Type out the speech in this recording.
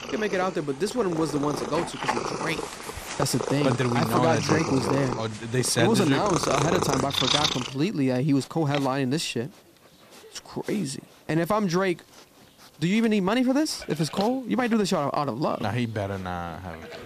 We could make it out there, but this one was the one to go to because of Drake. That's the thing. But did we I forgot that Drake, Drake was, was getting, there. They said it was Drake? announced ahead of okay, time, but I okay. forgot completely that he was co-headlining this shit. It's crazy. And if I'm Drake, do you even need money for this? If it's Cole? You might do this out, out of love. Nah, no, he better not have...